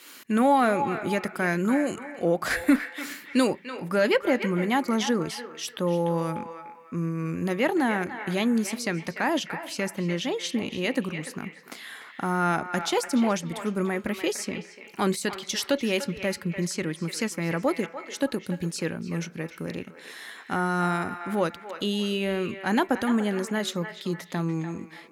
Но я такая, ну, ок. Ну, в голове при этом у меня отложилось, что наверное, я не совсем такая же, как все остальные женщины, и это грустно. Отчасти, может быть, выбор моей профессии, он все-таки что-то, я этим пытаюсь компенсировать. Мы все свои работы что-то компенсируем, мы уже про это говорили. А, вот. И она потом мне назначила какие-то там